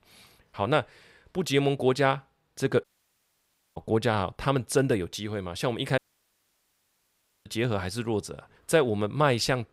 。好，那不结盟国家这个好，国家好，他们真的有机会吗？像我们一开的结合还是弱者，在我们迈向